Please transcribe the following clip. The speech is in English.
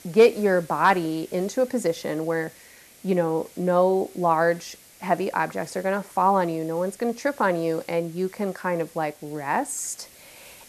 get your body into a position where you know no large heavy objects are going to fall on you no one's going to trip on you and you can kind of like rest